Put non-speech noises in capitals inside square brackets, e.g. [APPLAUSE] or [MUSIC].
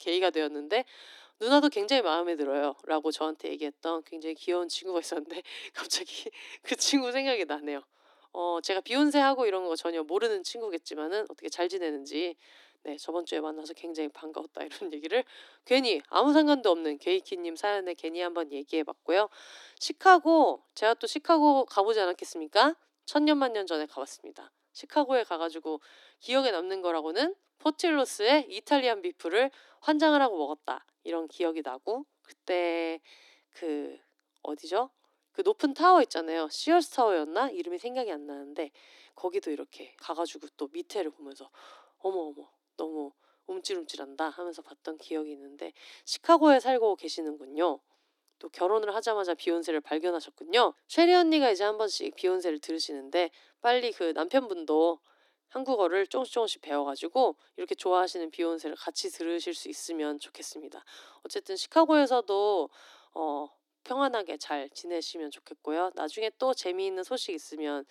되었는데 누나도 굉장히 마음에 들어요라고 저한테 얘기했던 굉장히 귀여운 친구가 있었는데 갑자기 [LAUGHS] 그 친구 생각이 나네요. 어 제가 비욘세하고 이런 거 전혀 모르는 친구겠지만은 어떻게 잘 지내는지 네, 저번 주에 만나서 굉장히 반가웠다 이런 얘기를 괜히 아무 상관도 없는 게이키님 사연에 괜히 한번 얘기해봤고요. 시카고 제가 또 시카고 가보지 않았겠습니까? 천년만년 전에 가봤습니다. 시카고에 가가지고 기억에 남는 거라고는 포틸로스의 이탈리안 비프를 환장을 하고 먹었다 이런 기억이 나고 그때 그 어디죠? 그 높은 타워 있잖아요. 시어스 타워였나 이름이 생각이 안 나는데 거기도 이렇게 가가지고 또 밑에를 보면서 어머 어머. 너무 움찔움찔한다 하면서 봤던 기억이 있는데 시카고에 살고 계시는군요 또 결혼을 하자마자 비욘세를 발견하셨군요 쉐리 언니가 이제 한 번씩 비욘세를 들으시는데 빨리 그 남편분도 한국어를 조금씩 조금씩 배워가지고 이렇게 좋아하시는 비욘세를 같이 들으실 수 있으면 좋겠습니다 어쨌든 시카고에서도 어 평안하게 잘 지내시면 좋겠고요. 나중에 또 재미있는 소식 있으면,